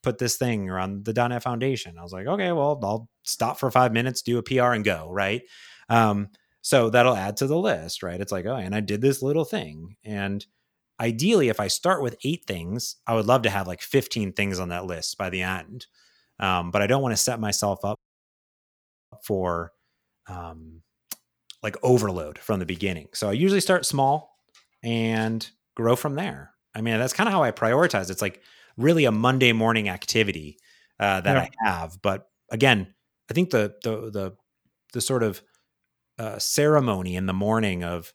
put this thing around on the Donnet Foundation. I was like, okay, well, I'll stop for five minutes, do a PR, and go. Right. Um, So that'll add to the list, right? It's like, oh, and I did this little thing, and. Ideally, if I start with eight things, I would love to have like 15 things on that list by the end. Um, but I don't want to set myself up for um, like overload from the beginning. So I usually start small and grow from there. I mean that's kind of how I prioritize. It's like really a Monday morning activity uh, that yeah. I have but again, I think the the, the, the sort of uh, ceremony in the morning of